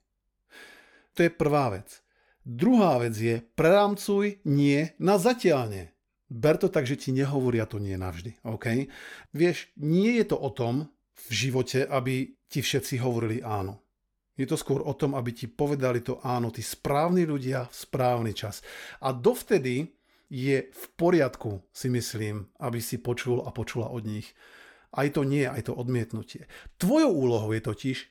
To je prvá vec. Druhá vec je, prerámcuj nie na zatiaľne. Ber to tak, že ti nehovoria to nie navždy. Okay? Vieš, nie je to o tom v živote, aby ti všetci hovorili áno. Je to skôr o tom, aby ti povedali to áno, tí správni ľudia v správny čas. A dovtedy je v poriadku, si myslím, aby si počul a počula od nich, aj to nie, aj to odmietnutie. Tvojou úlohou je totiž